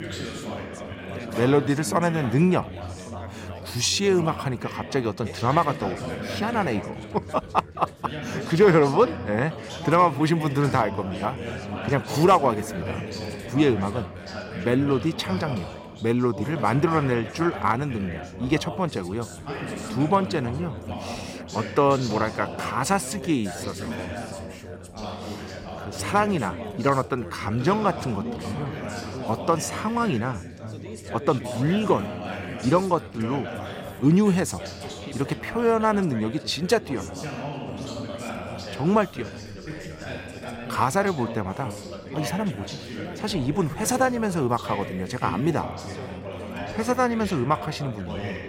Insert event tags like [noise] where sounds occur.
멜로디를 써내는 능력. 구 씨의 음악 하니까 갑자기 어떤 드라마가 떠오르네. 희한하네, 이거. [laughs] 그죠, 여러분? 네, 드라마 보신 분들은 다알 겁니다. 그냥 구라고 하겠습니다. 구의 음악은 멜로디 창작력, 멜로디를 만들어낼 줄 아는 능력. 이게 첫 번째고요. 두 번째는요, 어떤, 뭐랄까, 가사 쓰기에 있어서 그 사랑이나 이런 어떤 감정 같은 것들을요, 어떤 상황이나 어떤 물건, 이런 것들로 은유해서 이렇게 표현하는 능력이 진짜 뛰어나요. 정말 뛰어나요. 가사를 볼 때마다, 아, 이 사람 뭐지? 사실 이분 회사 다니면서 음악하거든요. 제가 압니다. 회사 다니면서 음악하시는 분이